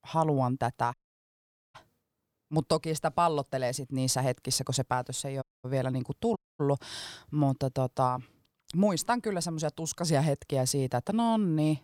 haluan tätä, mutta toki sitä pallottelee sitten niissä hetkissä, kun se päätös ei ole vielä niinku tullut, mutta tota muistan kyllä semmoisia tuskaisia hetkiä siitä, että no niin,